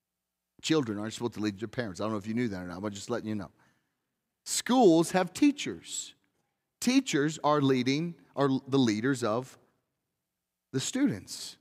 children aren't supposed to lead their parents. i don't know if you knew that or not. i'm just letting you know. schools have teachers. teachers are leading. Are the leaders of the students.